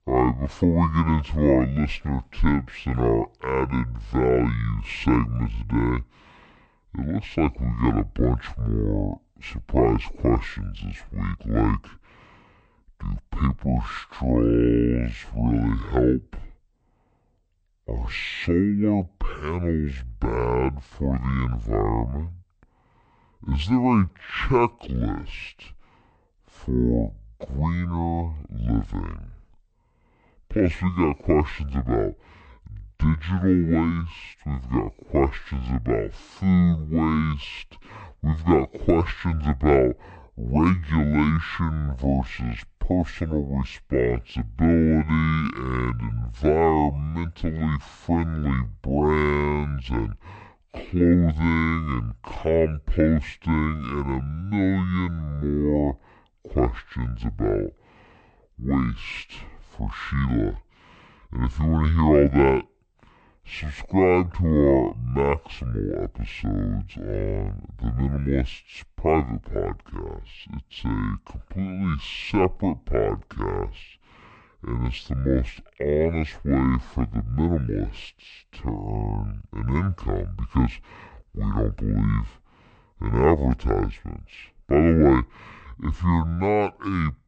right before we get into our listener tips and our added value segment today it looks like we got a bunch more surprise questions this week like do paper straws really help are solar panels bad for the environment is there a checklist for greener living plus we got questions about digital waste we've got questions about food waste we've got questions about regulation versus personal responsibility and environmentally friendly brands and clothing and composting and a million more questions about waste for sheila and if you want to hear all that Subscribe to our Maximal episodes on the Minimalists Private Podcast. It's a completely separate podcast, and it's the most honest way for the minimalists to earn an income because we don't believe in advertisements. By the way, if you're not a